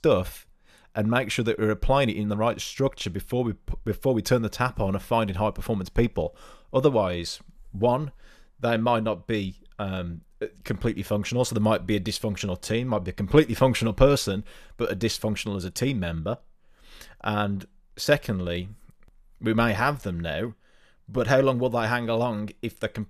And make sure that we're applying it in the right structure before we before we turn the tap on. Of finding high performance people, otherwise, one, they might not be um, completely functional. So there might be a dysfunctional team, might be a completely functional person, but a dysfunctional as a team member. And secondly, we may have them now, but how long will they hang along if they're